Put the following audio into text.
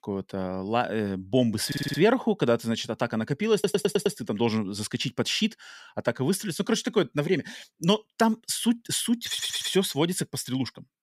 то ла- э, бомбы сверху, когда ты, значит, атака накопилась, ты там должен заскочить под щит, атака выстрелится, ну, короче, такое на время. Но там суть, суть все сводится к пострелушкам.